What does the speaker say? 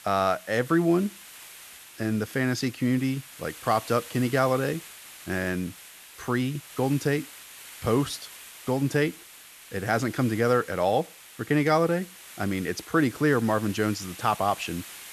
Uh, everyone in the fantasy community like propped up Kenny Galladay, and pre Golden Tate, post Golden Tate, it hasn't come together at all for Kenny Galladay. I mean, it's pretty clear Marvin Jones is the top option,